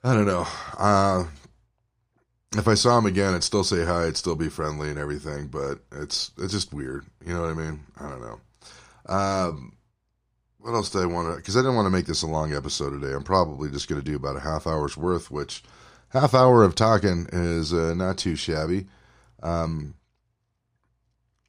don't know. Uh, if I saw him again, I'd still say hi. I'd still be friendly and everything, but it's it's just weird. You know what I mean? I don't know. Um, what else do I want to? Because I didn't want to make this a long episode today. I'm probably just going to do about a half hour's worth, which half hour of talking is uh, not too shabby. Um,